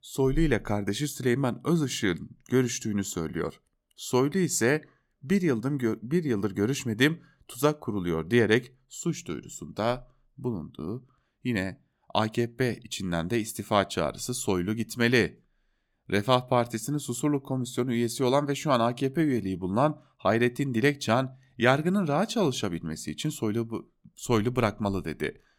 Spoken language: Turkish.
Soylu ile kardeşi Süleyman Özışık'ın görüştüğünü söylüyor. Soylu ise bir, yıldır, gör- yıldır görüşmedim tuzak kuruluyor diyerek suç duyurusunda bulundu. Yine AKP içinden de istifa çağrısı Soylu gitmeli Refah Partisi'nin Susurluk Komisyonu üyesi olan ve şu an AKP üyeliği bulunan Hayrettin Dilekcan, yargının rahat çalışabilmesi için soylu, bu, soylu bırakmalı dedi.